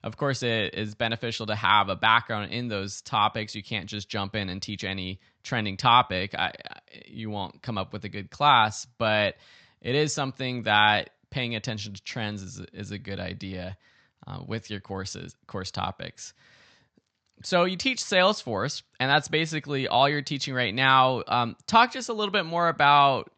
Of course, it is beneficial to have a background in those topics. You can't just jump in and teach any trending topic. I, you won't come up with a good class. But it is something that paying attention to trends is is a good idea uh, with your courses course topics so you teach salesforce and that's basically all you're teaching right now um, talk just a little bit more about